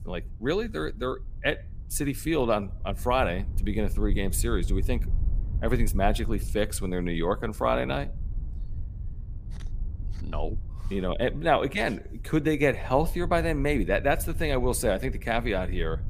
And like, really, they're they're at City Field on on Friday to begin a three game series. Do we think everything's magically fixed when they're in New York on Friday night? No, you know. And now again, could they get healthier by then? Maybe that—that's the thing I will say. I think the caveat here